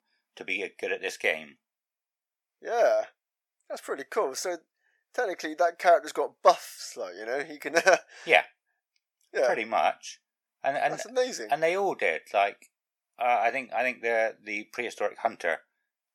to be good at this game. Yeah, that's pretty cool. So, technically, that character's got buffs, like you know, he can, uh... yeah. yeah, pretty much. And, and that's amazing, and they all did. Like, uh, I think, I think they're the prehistoric hunter.